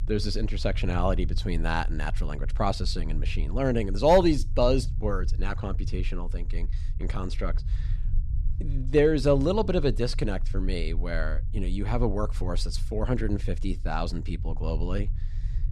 there's this intersectionality between that and natural language processing and machine learning. And there's all these buzzed words, and now computational thinking and constructs. There's a little bit of a disconnect for me where, you know, you have a workforce that's 450,000 people globally,